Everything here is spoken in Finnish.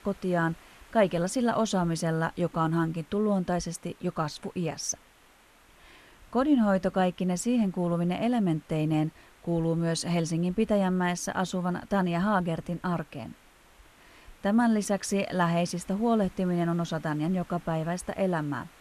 kotiaan kaikella sillä osaamisella, joka on hankittu luontaisesti jo kasvu iässä. Kodinhoito kaikki siihen kuuluvine elementteineen kuuluu myös Helsingin pitäjänmäessä asuvan Tanja Haagertin arkeen. Tämän lisäksi läheisistä huolehtiminen on osa Tanjan jokapäiväistä elämää.